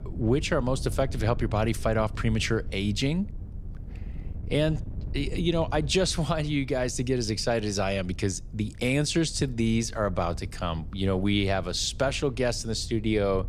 which are most effective to help your body fight off premature aging and you know, I just want you guys to get as excited as I am because the answers to these are about to come. you know we have a special guest in the studio.